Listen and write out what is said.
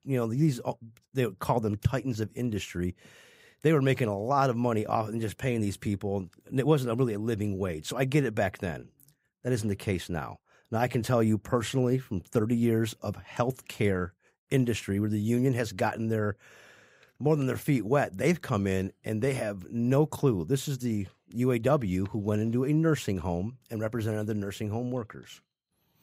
you know these they would call them titans of industry they were making a lot of money off and just paying these people and it wasn't a really a living wage so i get it back then that isn't the case now now i can tell you personally from 30 years of healthcare Industry where the union has gotten their more than their feet wet. They've come in and they have no clue. This is the UAW who went into a nursing home and represented the nursing home workers.